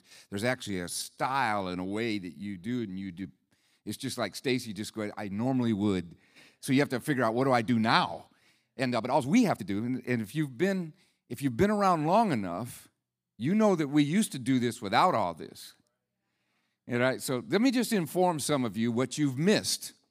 there's actually a style and a way that you do it. And you do, it's just like Stacy just going, I normally would. So you have to figure out what do I do now? And, uh, but all we have to do, and, and if, you've been, if you've been around long enough, you know that we used to do this without all this. And you know, right? so let me just inform some of you what you've missed